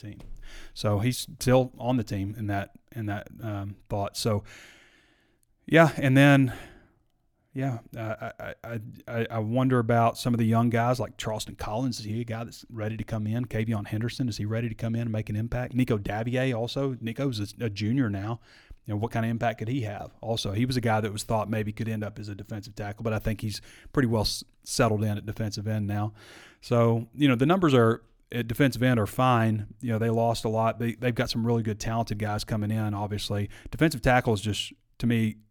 so he's still on the team in that in that um, thought. So yeah, and then. Yeah, uh, I, I I wonder about some of the young guys like Charleston Collins. Is he a guy that's ready to come in? Kavion Henderson, is he ready to come in and make an impact? Nico Davier, also. Nico's a, a junior now. You know, what kind of impact could he have? Also, he was a guy that was thought maybe could end up as a defensive tackle, but I think he's pretty well s- settled in at defensive end now. So, you know, the numbers are at defensive end are fine. You know, they lost a lot. They, they've got some really good, talented guys coming in, obviously. Defensive tackle is just, to me,